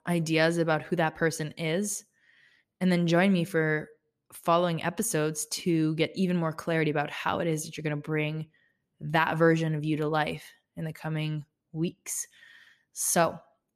ideas about who that person is, and then join me for following episodes to get even more clarity about how it is that you're going to bring that version of you to life in the coming weeks. So,